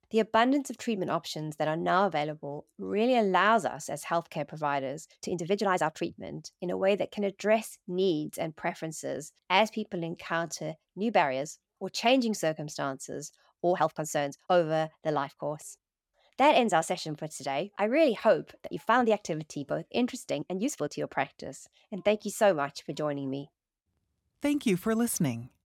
The abundance of treatment options that are now available really allows us as healthcare providers to individualize our treatment in a way that can address needs and preferences as people encounter new barriers or changing circumstances or health concerns over the life course. That ends our session for today. I really hope that you found the activity both interesting and useful to your practice. And thank you so much for joining me. Thank you for listening.